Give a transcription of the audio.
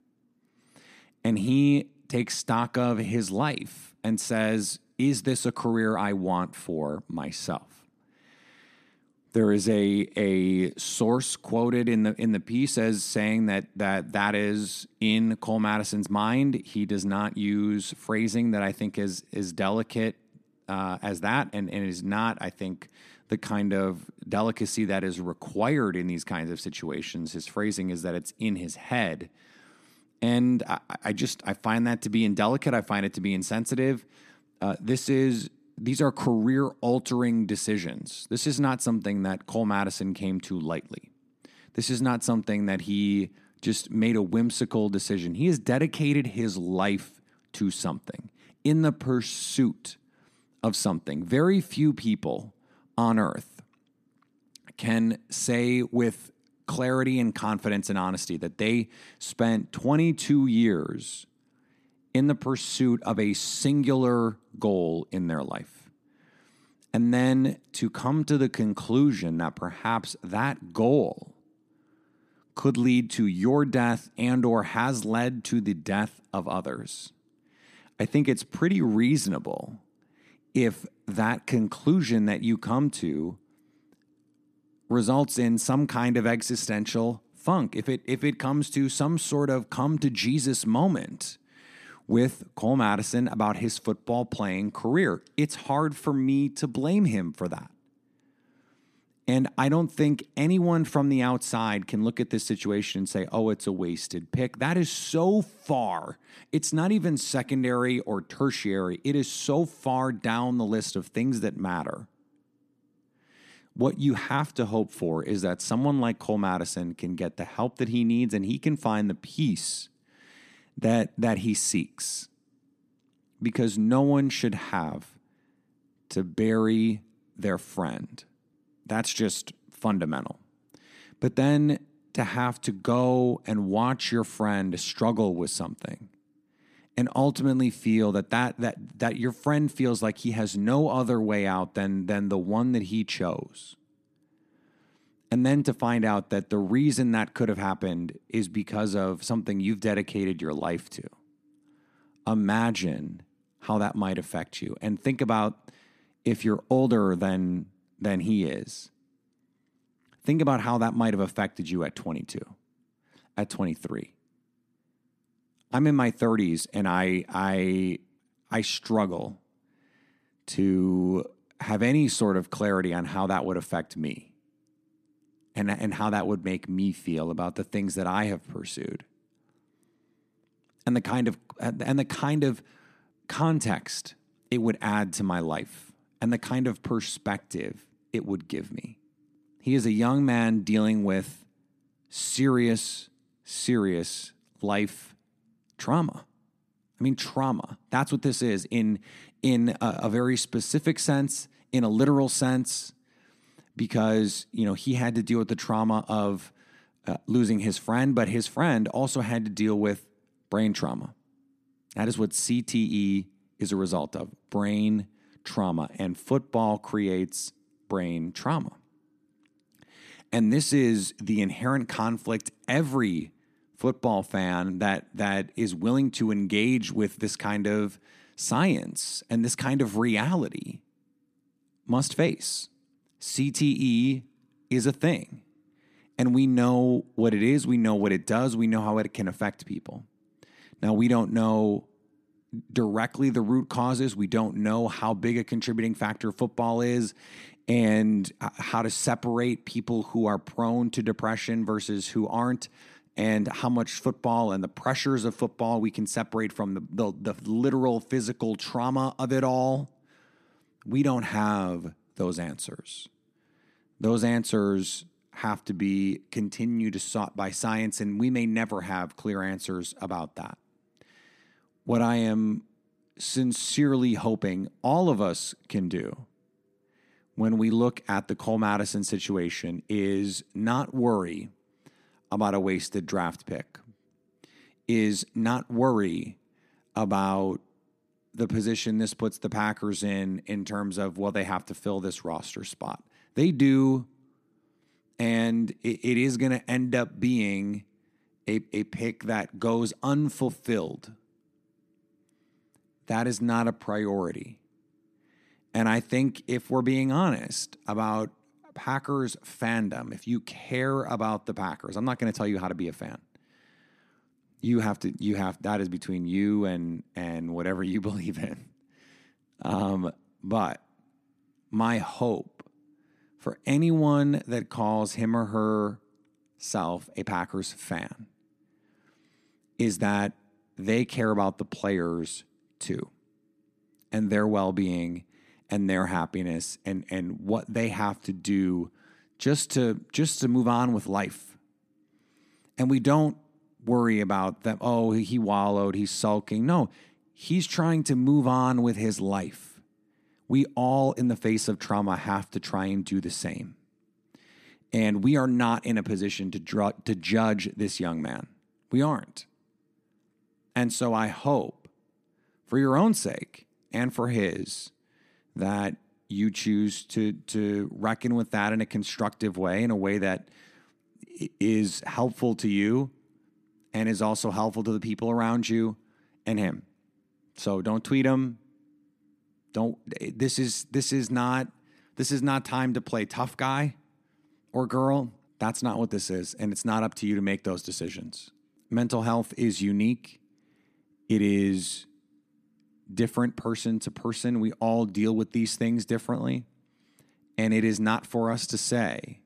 And he takes stock of his life and says, Is this a career I want for myself? There is a a source quoted in the in the piece as saying that that that is in Cole Madison's mind. He does not use phrasing that I think is is delicate. Uh, as that, and, and it is not, I think, the kind of delicacy that is required in these kinds of situations. His phrasing is that it's in his head, and I, I just I find that to be indelicate. I find it to be insensitive. Uh, this is these are career-altering decisions. This is not something that Cole Madison came to lightly. This is not something that he just made a whimsical decision. He has dedicated his life to something in the pursuit of something. Very few people on earth can say with clarity and confidence and honesty that they spent 22 years in the pursuit of a singular goal in their life. And then to come to the conclusion that perhaps that goal could lead to your death and or has led to the death of others. I think it's pretty reasonable if that conclusion that you come to results in some kind of existential funk if it if it comes to some sort of come to Jesus moment with Cole Madison about his football playing career, it's hard for me to blame him for that. And I don't think anyone from the outside can look at this situation and say, oh, it's a wasted pick. That is so far. It's not even secondary or tertiary. It is so far down the list of things that matter. What you have to hope for is that someone like Cole Madison can get the help that he needs and he can find the peace that, that he seeks. Because no one should have to bury their friend that's just fundamental but then to have to go and watch your friend struggle with something and ultimately feel that, that that that your friend feels like he has no other way out than than the one that he chose and then to find out that the reason that could have happened is because of something you've dedicated your life to imagine how that might affect you and think about if you're older than than he is. Think about how that might have affected you at 22 at 23. I'm in my 30s and I, I, I struggle to have any sort of clarity on how that would affect me and, and how that would make me feel about the things that I have pursued and the kind of, and the kind of context it would add to my life and the kind of perspective it would give me. He is a young man dealing with serious serious life trauma. I mean trauma. That's what this is in in a, a very specific sense, in a literal sense because, you know, he had to deal with the trauma of uh, losing his friend, but his friend also had to deal with brain trauma. That is what CTE is a result of. Brain trauma and football creates brain trauma. and this is the inherent conflict every football fan that, that is willing to engage with this kind of science and this kind of reality must face. cte is a thing. and we know what it is. we know what it does. we know how it can affect people. now, we don't know directly the root causes. we don't know how big a contributing factor football is and how to separate people who are prone to depression versus who aren't and how much football and the pressures of football we can separate from the, the, the literal physical trauma of it all we don't have those answers those answers have to be continued sought by science and we may never have clear answers about that what i am sincerely hoping all of us can do when we look at the Cole Madison situation, is not worry about a wasted draft pick, is not worry about the position this puts the Packers in, in terms of, well, they have to fill this roster spot. They do, and it, it is going to end up being a, a pick that goes unfulfilled. That is not a priority. And I think if we're being honest about Packers fandom, if you care about the Packers, I'm not going to tell you how to be a fan. You have to, you have that is between you and and whatever you believe in. Mm-hmm. Um, but my hope for anyone that calls him or herself a Packers fan is that they care about the players too, and their well being. And their happiness and and what they have to do just to just to move on with life. And we don't worry about that, oh, he wallowed, he's sulking. No, he's trying to move on with his life. We all in the face of trauma have to try and do the same. And we are not in a position to, dr- to judge this young man. We aren't. And so I hope for your own sake and for his that you choose to to reckon with that in a constructive way in a way that is helpful to you and is also helpful to the people around you and him so don't tweet him don't this is this is not this is not time to play tough guy or girl that's not what this is and it's not up to you to make those decisions mental health is unique it is Different person to person, we all deal with these things differently, and it is not for us to say